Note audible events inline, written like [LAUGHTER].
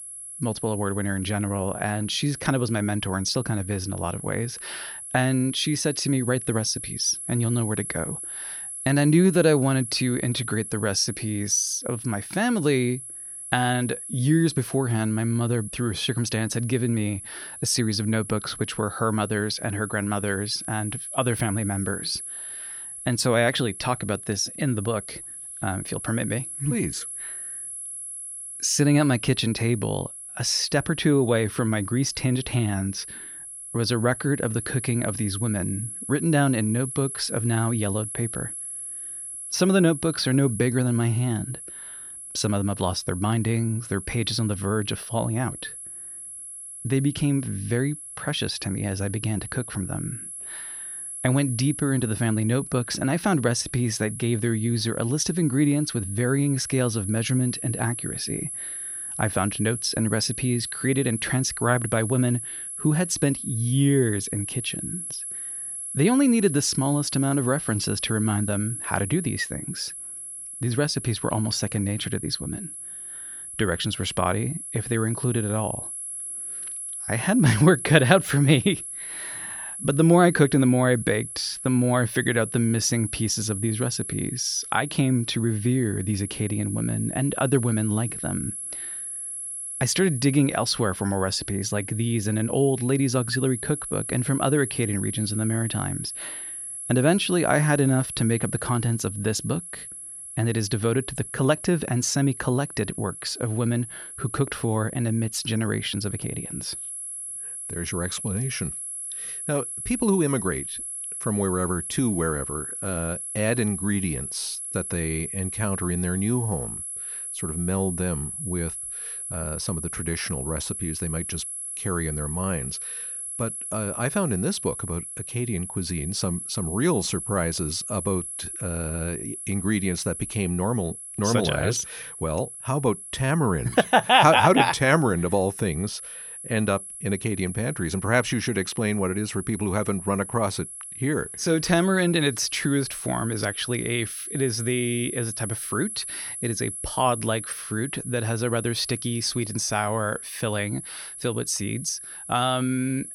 Multiple award winner in general. And she's kind of was my mentor and still kind of is in a lot of ways. And she said to me, Write the recipes and you'll know where to go. And I knew that I wanted to integrate the recipes of my family. And years beforehand, my mother, through a circumstance, had given me a series of notebooks, which were her mother's and her grandmother's and other family members. And so I actually talk about this in the book, um, if you'll permit me. Please. [LAUGHS] Sitting at my kitchen table. A step or two away from my grease tinged hands was a record of the cooking of these women, written down in notebooks of now yellowed paper. Some of the notebooks are no bigger than my hand. Some of them have lost their bindings, their pages on the verge of falling out. They became very precious to me as I began to cook from them. I went deeper into the family notebooks and I found recipes that gave their user a list of ingredients with varying scales of measurement and accuracy. I found notes and recipes created and transcribed by women who had spent years in kitchens. They only needed the smallest amount of references to remind them how to do these things. These recipes were almost second nature to these women. Directions were spotty, if they were included at all. I had my work cut out for me, [LAUGHS] but the more I cooked and the more I baked, the more I figured out the missing pieces of these recipes. I came to revere these Acadian women and other women like them. I started digging elsewhere for more recipes like these in an old ladies' auxiliary cookbook and from other Acadian regions in the Maritimes. And eventually I had enough to make up the contents of this book, and it is devoted to the collective and semi-collected works of women who cooked for and amidst generations of Acadians. There's your explanation. Now, people who immigrate from wherever to wherever uh, add ingredients that they encounter in their new home, sort of meld them with uh, some of the traditional recipes they might just carry in their minds. But uh, I found in this book about Acadian cuisine some some real surprises about uh, ingredients that became normal normalized. Such as. Well, how about tamarind? [LAUGHS] how, how did tamarind of all things? End up in Acadian pantries, and perhaps you should explain what it is for people who haven't run across it here. So, tamarind, in its truest form, is actually a it is the is a type of fruit. It is a pod-like fruit that has a rather sticky, sweet and sour filling, filled with seeds. Um,